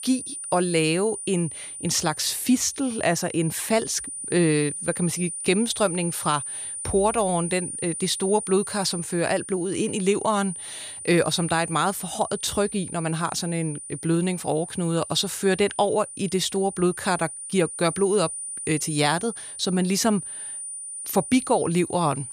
at lave en, en slags fistel, altså en falsk, øh, hvad kan man sige, gennemstrømning fra portoren, den, øh, det store blodkar, som fører alt blodet ind i leveren, øh, og som der er et meget forhøjet tryk i, når man har sådan en blødning fra overknuder, og så fører den over i det store blodkar, der giver, gør blodet op til hjertet, så man ligesom forbigår leveren